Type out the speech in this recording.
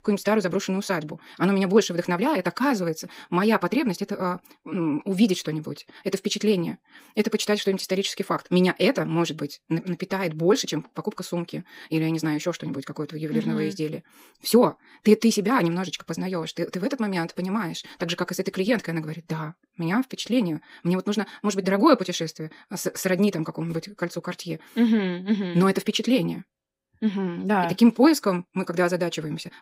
какую-нибудь старую заброшенную усадьбу. Оно меня больше вдохновляет, оказывается, моя потребность это а, увидеть что-нибудь это впечатление, это почитать что-нибудь исторический факт. Меня это может быть напитает больше, чем покупка сумки, или, я не знаю, еще что-нибудь, какое-то ювелирное угу. изделия. Все. Ты, ты себя немножечко познаешь ты ты в этот момент понимаешь так же как и с этой клиенткой она говорит да у меня впечатление мне вот нужно может быть дорогое путешествие с, сродни там какому-нибудь кольцу карте угу, угу. но это впечатление угу, да. и таким поиском мы когда озадачиваемся,